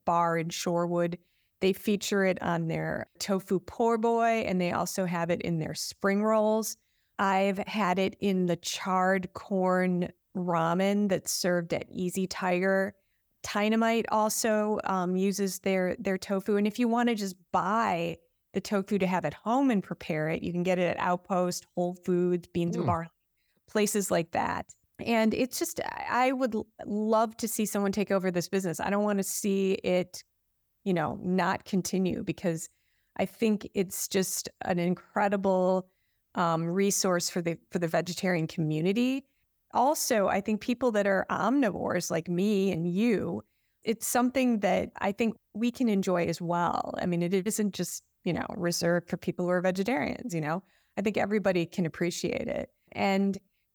bar in shorewood they feature it on their tofu poor boy and they also have it in their spring rolls i've had it in the charred corn Ramen that's served at Easy Tiger, Dynamite also um, uses their their tofu. And if you want to just buy the tofu to have at home and prepare it, you can get it at Outpost, Whole Foods, Beans mm. and Barley, places like that. And it's just, I would love to see someone take over this business. I don't want to see it, you know, not continue because I think it's just an incredible um, resource for the for the vegetarian community also i think people that are omnivores like me and you it's something that i think we can enjoy as well i mean it isn't just you know reserved for people who are vegetarians you know i think everybody can appreciate it and